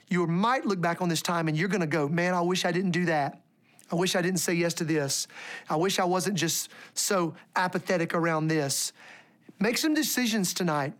you might look back on this time and you're going to go, man, I wish I didn't do that. I wish I didn't say yes to this. I wish I wasn't just so apathetic around this. Make some decisions tonight.